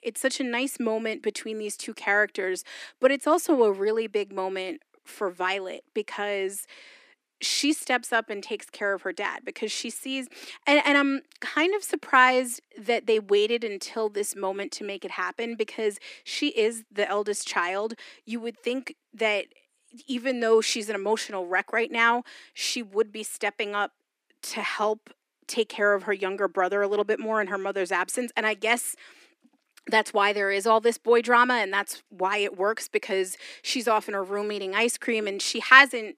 It's such a nice moment between these two characters, but it's also a really big moment for Violet because. She steps up and takes care of her dad because she sees. And, and I'm kind of surprised that they waited until this moment to make it happen because she is the eldest child. You would think that even though she's an emotional wreck right now, she would be stepping up to help take care of her younger brother a little bit more in her mother's absence. And I guess that's why there is all this boy drama and that's why it works because she's off in her room eating ice cream and she hasn't